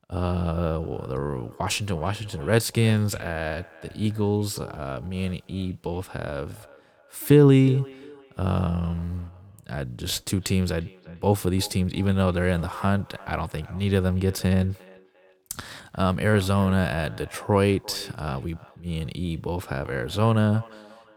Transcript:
Uh well, the Washington, Washington Redskins at the Eagles. Uh me and E both have Philly. Um I just two teams. I both of these teams, even though they're in the hunt, I don't think neither of them gets in. Um Arizona at Detroit. Uh we me and E both have Arizona.